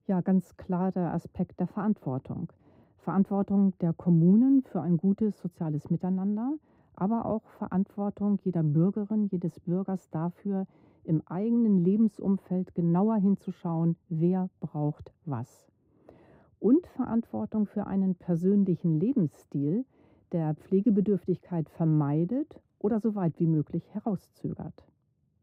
Ja, ganz klar der Aspekt der Verantwortung. Verantwortung der Kommunen für ein gutes soziales Miteinander, aber auch Verantwortung jeder Bürgerin, jedes Bürgers dafür, im eigenen Lebensumfeld genauer hinzuschauen, wer braucht was. Und Verantwortung für einen persönlichen Lebensstil, der Pflegebedürftigkeit vermeidet oder so weit wie möglich herauszögert.